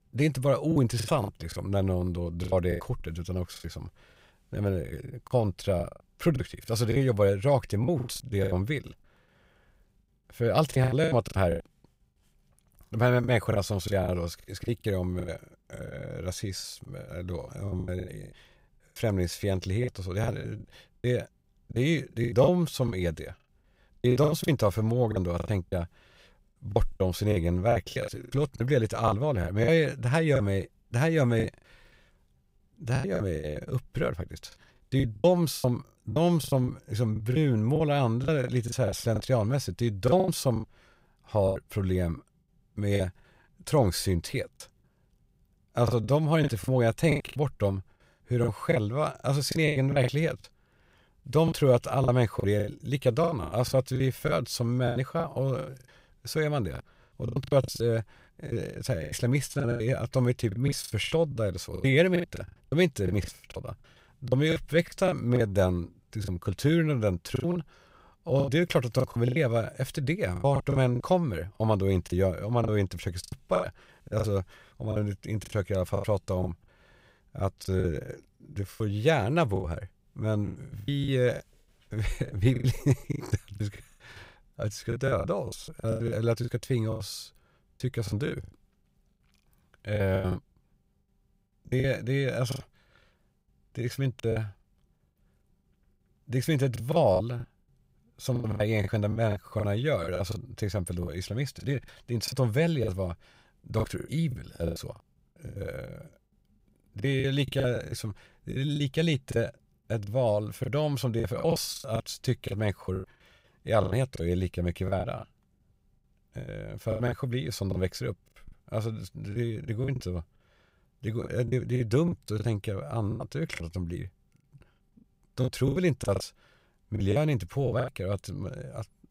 det är inte bara ointressant liksom när någon då drar det kortet utan också liksom, nej kontraproduktivt, alltså det är jobbar rakt emot det de vill. För allting handlar ju om att de här, de här människorna som så gärna då skriker om eh, rasism eller då, om främlingsfientlighet och så det, här, det, det är ju det är de som är det det är ju de som inte har förmågan då att tänka bortom sin egen verklighet förlåt nu blir jag lite allvarlig här men jag är, det här gör mig det här gör mig det här gör mig upprörd faktiskt det är ju de som de som liksom brunmålar andra lite så här slentrianmässigt det är ju de som har problem med trångsynthet alltså de har inte förmågan att tänka bortom hur de själva, alltså sin egen verklighet de tror att alla människor är likadana, alltså att vi är födda som människa och så är man det och de tror att eh, så här, islamisterna, att de är typ missförstådda eller så, det är de inte, de är inte missförstådda de är uppväxta med den liksom, kulturen och den tron och det är klart att de kommer leva efter det, vart de än kommer om man då inte, gör, om man då inte försöker stoppa det, alltså om man inte försöker i alla fall prata om att du får gärna bo här. Men vi vi vill inte att du ska, att du ska döda oss. Eller att du ska tvinga oss att tycka som du. Eh, det, det, alltså, det är det alltså liksom inte det är liksom inte ett val. Som de här enskilda människorna gör. Alltså till exempel då islamister. Det, det är inte så att de väljer att vara Dr. Evil eller så. Eh, det är lika liksom, det är lika lite ett val för dem som det är för oss att tycka att människor i allmänhet är lika mycket värda eh, för att människor blir ju som de växer upp alltså det, det, det går inte att, det, går, det, det är ju dumt att tänka annat det är ju klart att de blir de tror väl inte att miljön inte påverkar och att, att,